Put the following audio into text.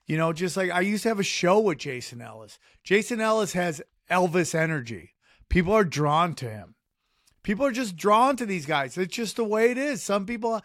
you know, just like I used to have a show with Jason Ellis. Jason Ellis has Elvis energy. People are drawn to him. People are just drawn to these guys. It's just the way it is. Some people